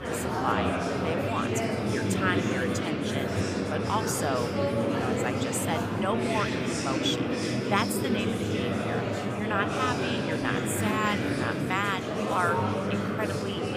the supply that they want your time, your attention, but also. You know, as I just said, no more emotion. That's the name of the game here. You're not happy. You're not sad. You're not mad. You are incredibly